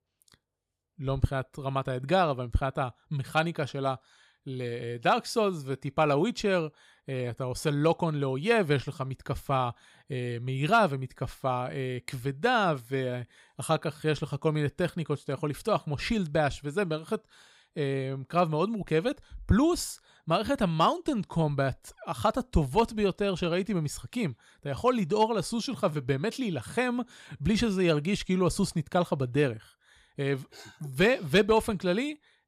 לא מבחינת רמת האתגר, אבל מבחינת המכניקה שלה לדארק סולס וטיפה לוויצ'ר. אתה עושה לוקון לאויב, ויש לך מתקפה מהירה ומתקפה כבדה, ואחר כך יש לך כל מיני טכניקות שאתה יכול לפתוח, כמו שילד באש וזה, מערכת קרב מאוד מורכבת. פלוס מערכת המאונטן קומבט, אחת הטובות ביותר שראיתי במשחקים. אתה יכול לדאור על הסוס שלך ובאמת להילחם בלי שזה ירגיש כאילו הסוס נתקע לך בדרך. ו- ו- ובאופן כללי,